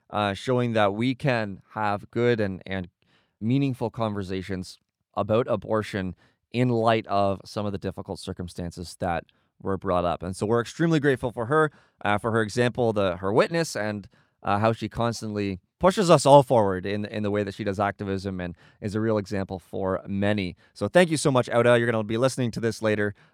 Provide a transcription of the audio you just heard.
uh, showing that we can have good and and meaningful conversations about abortion in light of some of the difficult circumstances that were brought up. And so we're extremely grateful for her, uh, for her example, the her witness, and uh, how she constantly, Pushes us all forward in in the way that she does activism and is a real example for many. So thank you so much, Oda. You're going to be listening to this later.